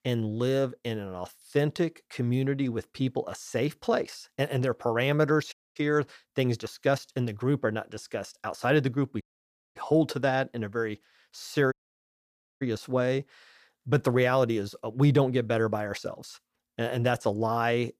and live in an authentic community with people, a safe place and, and their parameters here, things discussed in the group are not discussed outside of the group. We hold to that in a very serious way, but the reality is we don't get better by ourselves. And, and that's a lie.